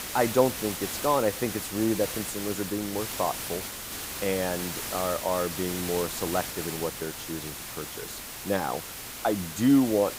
I don't think it's gone. I think it's really that consumers are being more thoughtful and are, are being more selective in what they're choosing to purchase. Now, I do want